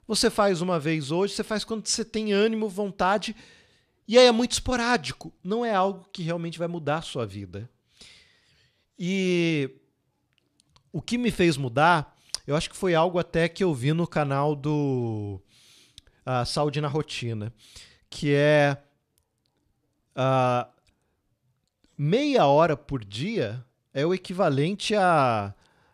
você faz uma vez hoje, você faz quando você tem ânimo, vontade. E aí é muito esporádico. Não é algo que realmente vai mudar a sua vida. E o que me fez mudar. Eu acho que foi algo até que eu vi no canal do uh, Saúde na Rotina, que é. Uh, meia hora por dia é o equivalente a,